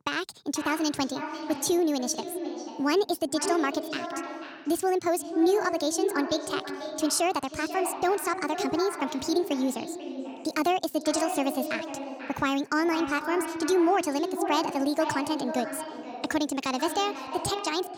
back in 2020 with two new initiatives. One is the Digital Markets Act. This will impose new obligations on big tech to ensure that their platforms don't stop other companies from competing for users. The other is the Digital Services Act, requiring online platforms to do more to limit the spread of illegal content and goods. According to Margrethe Vester, the tech giants